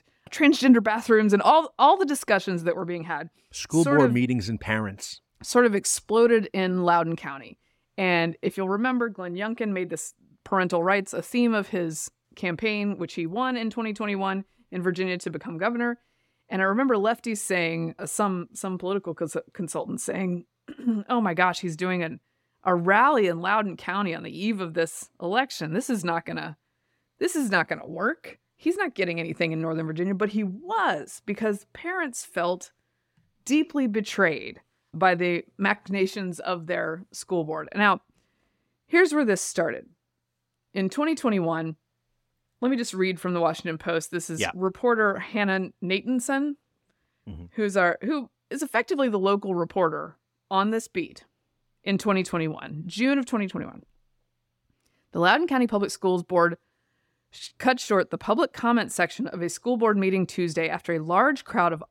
transgender bathrooms and all all the discussions that were being had. School board meetings and parents sort of exploded in Loudon County, and if you'll remember, Glenn Youngkin made this parental rights a theme of his campaign which he won in 2021 in Virginia to become governor and i remember lefty saying uh, some some political cons- consultant saying oh my gosh he's doing an, a rally in Loudoun County on the eve of this election this is not going to this is not going to work he's not getting anything in northern virginia but he was because parents felt deeply betrayed by the machinations of their school board now here's where this started in 2021, let me just read from the Washington Post. This is yeah. reporter Hannah Natanson, mm-hmm. who's our who is effectively the local reporter on this beat. In 2021, June of 2021, the Loudoun County Public Schools Board cut short the public comment section of a school board meeting Tuesday after a large crowd of